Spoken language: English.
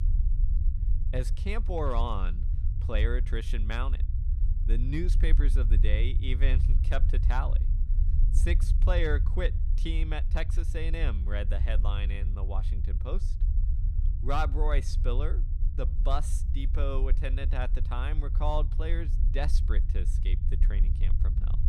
As camp wore on player attrition mounted. The newspapers of the day even kept a tally. Six player quit team at Texas A&M, read the headline in the Washington Post. Rob Roy Spiller, the bus depot attendant at the time, recalled players desperate to escape the training camp from hell.